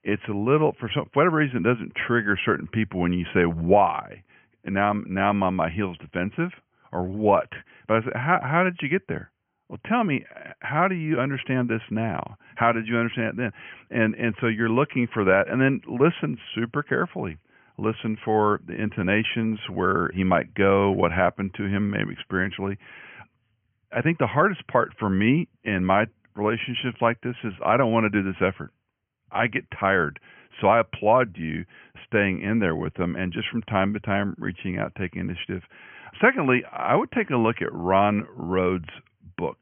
it's a little for some, for whatever reason it doesn't trigger certain people when you say why and now i'm now i'm on my heels defensive or what but i said how how did you get there well tell me how do you understand this now how did you understand it then and and so you're looking for that and then listen super carefully Listen for the intonations where he might go, what happened to him maybe experientially. I think the hardest part for me in my relationships like this is I don't want to do this effort. I get tired. So I applaud you staying in there with them and just from time to time reaching out, taking initiative. Secondly, I would take a look at Ron Rhodes'